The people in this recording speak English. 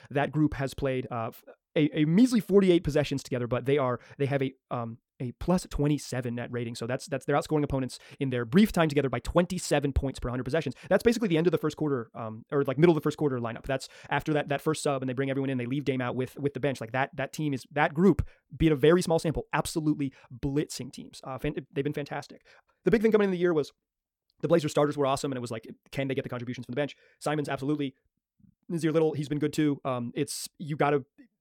that group has played uh a a measly 48 possessions together, but they are they have a um a plus twenty-seven net rating. So that's that's they're outscoring opponents in their brief time together by twenty-seven points per hundred possessions. That's basically the end of the first quarter, um, or like middle of the first quarter lineup. That's after that that first sub, and they bring everyone in. They leave Dame out with with the bench. Like that that team is that group, be it a very small sample, absolutely blitzing teams. Uh, fan, they've been fantastic. The big thing coming in the year was. The Blazers starters were awesome, and it was like, can they get the contributions from the bench? Simons, absolutely. your Little, he's been good too. Um, it's you gotta